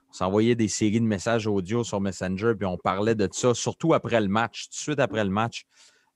On s'envoyait des séries de messages audio sur Messenger, puis on parlait de ça, surtout après le match, tout de suite après le match.